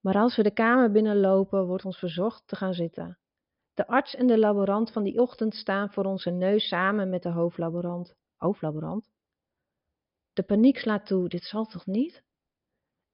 Maar als we de kamer binnenlopen, wordt ons verzocht te gaan zitten. De arts en de laborant van die ochtend staan voor onze neus samen met de hoofdlaborant. Hoofdlaborant? De paniek slaat toe, dit zal toch niet?